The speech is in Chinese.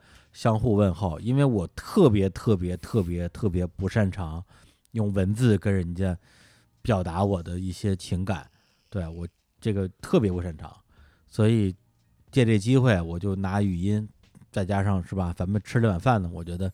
相互问候。因为我特别特别特别特别不擅长用文字跟人家。表达我的一些情感，对我这个特别不擅长，所以借这机会我就拿语音，再加上是吧？咱们吃这碗了晚饭呢，我觉得